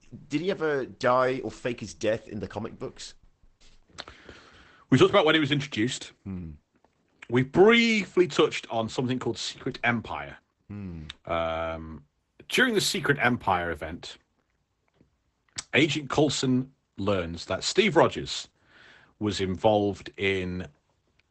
Did he ever die or fake his death in the comic books? We talked about when he was introduced. Hmm we briefly touched on something called secret empire. Hmm. Um, during the secret empire event, agent coulson learns that steve rogers was involved in